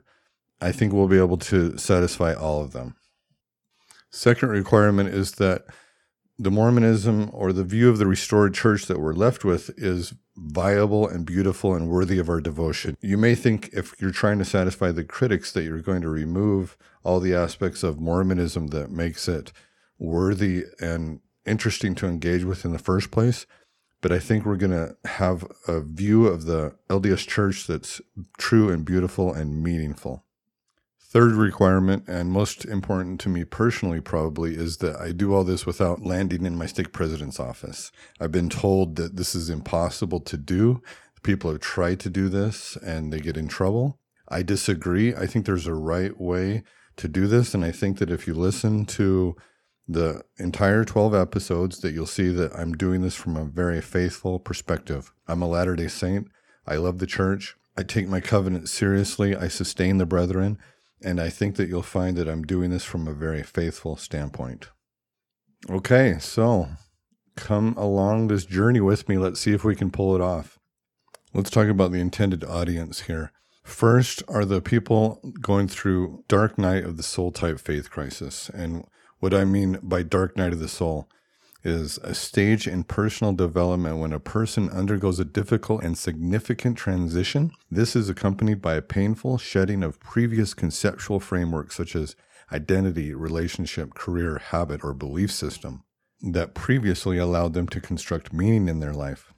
I think we'll be able to satisfy all of them. Second requirement is that the Mormonism or the view of the restored church that we're left with is. Viable and beautiful and worthy of our devotion. You may think, if you're trying to satisfy the critics, that you're going to remove all the aspects of Mormonism that makes it worthy and interesting to engage with in the first place. But I think we're going to have a view of the LDS church that's true and beautiful and meaningful. Third requirement, and most important to me personally, probably, is that I do all this without landing in my stake president's office. I've been told that this is impossible to do. People have tried to do this and they get in trouble. I disagree. I think there's a right way to do this. And I think that if you listen to the entire 12 episodes, that you'll see that I'm doing this from a very faithful perspective. I'm a Latter-day Saint. I love the church. I take my covenant seriously. I sustain the Brethren and i think that you'll find that i'm doing this from a very faithful standpoint. Okay, so come along this journey with me, let's see if we can pull it off. Let's talk about the intended audience here. First are the people going through dark night of the soul type faith crisis. And what i mean by dark night of the soul is a stage in personal development when a person undergoes a difficult and significant transition. This is accompanied by a painful shedding of previous conceptual frameworks such as identity, relationship, career, habit, or belief system that previously allowed them to construct meaning in their life.